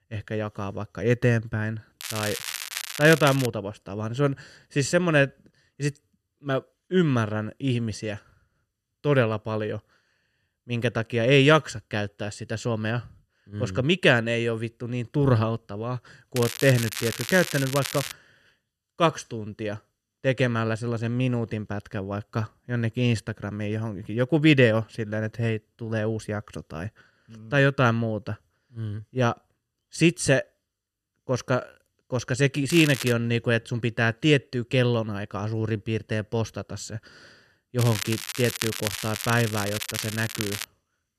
ehkä jakaa vaikka eteenpäin. Tai, tai jotain muuta vastaavaa. Se on siis semmoinen, että sit mä ymmärrän ihmisiä todella paljon, minkä takia ei jaksa käyttää sitä somea, koska mm. mikään ei ole vittu niin turhauttavaa kun oot tehnyt, tiedätkö, käyttänyt vaikka kaksi tuntia tekemällä sellaisen minuutin pätkän vaikka jonnekin Instagramiin, johonkin, joku video, sillään, että hei, tulee uusi jakso tai, mm. tai jotain muuta. Mm. Ja sitten se, koska koska sekin, siinäkin on niinku, että sun pitää tiettyä kellonaikaa suurin piirtein postata se johonkin tiettyyn kohtaa päivää, jotta se näkyy